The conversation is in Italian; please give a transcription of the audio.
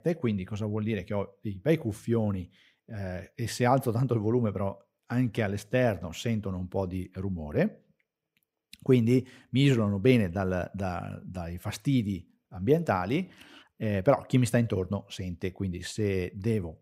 quindi, cosa vuol dire che ho dei bei cuffioni e se alzo tanto il volume, però anche all'esterno sentono un po' di rumore, quindi mi isolano bene dal, da, dai fastidi ambientali, eh, però chi mi sta intorno sente, quindi se devo